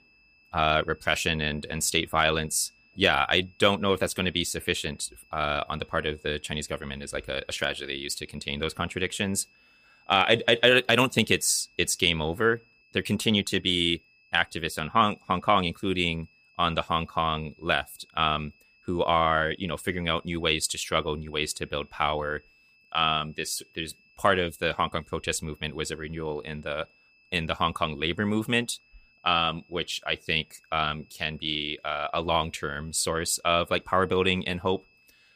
uh, repression and, and state violence yeah i don't know if that's going to be sufficient uh, on the part of the chinese government as like a, a strategy they use to contain those contradictions uh, I, I, I don't think it's it's game over there continue to be activists on hong, hong kong including on the hong kong left um, who are you know figuring out new ways to struggle new ways to build power um, this there's part of the hong kong protest movement was a renewal in the in the hong kong labor movement um, which I think um, can be uh, a long-term source of like power building and hope.